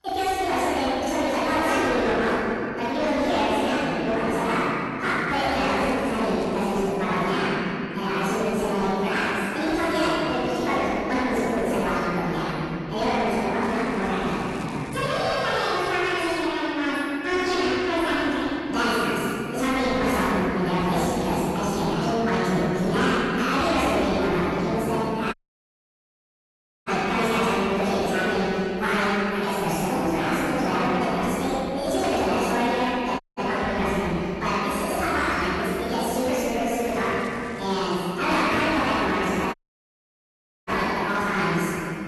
It feels to me like something if somebody was like, "Oh, this happened to you when you were one." Like when you were living here, this thing happened and you were one, it's like, oh huh. But it you know, it doesn't doesn't have any resonance with my life now. And I assume it would be the same way for Alex. And you can tell at the end, there there's two brothers, one of whom is completely psychologically broken down, and the other of whom it's like, Oh well, you know, now we're back together or whatever. Toby, what do you think about the fact that they had the most fraught conversation they've ever had in their lives on camera for this documentary? That is nuts. It's hard for me to put myself in, in their place because I just can't imagine wanting to do that. I, I'd be interested in reading more about the making of this thing, uh, how they found these guys, how they negotiated this happening. Why, I guess, their siblings or half siblings or whatever didn't participate. It, it seems like there's a meta story here that, that's probably pretty interesting, but it's it's a tough watch, man. It's it gets super super super dark and. I don't know. I kind of felt bad for Marcus because I felt like at all times